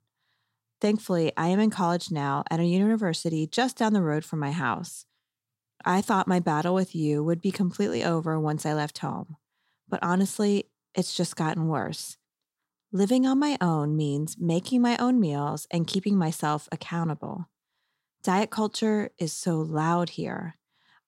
Thankfully, I am in college now at a university just down the road from my house. I thought my battle with you would be completely over once I left home, but honestly, it's just gotten worse. Living on my own means making my own meals and keeping myself accountable. Diet culture is so loud here.